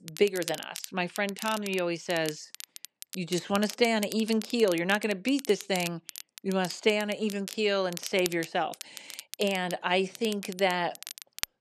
bigger than us. My friend Tommy always says, You just want to stay on an even keel. You're not gonna beat this thing. You want to stay on an even keel and save yourself. And I think that